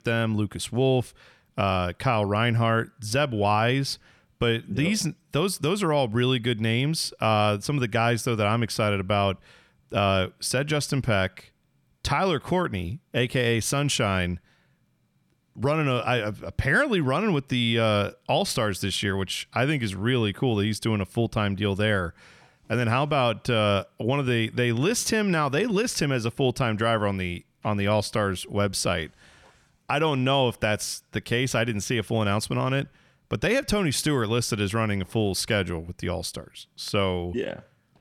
them. Lucas Wolf, uh, Kyle Reinhart, Zeb Wise. But these, yep. those, those are all really good names. Uh, some of the guys, though, that I'm excited about, uh, said Justin Peck, Tyler Courtney, aka Sunshine, running a, I, apparently running with the uh, All Stars this year, which I think is really cool that he's doing a full time deal there. And then how about uh, one of the they list him now? They list him as a full time driver on the on the All Stars website. I don't know if that's the case. I didn't see a full announcement on it but they have tony stewart listed as running a full schedule with the all-stars so yeah,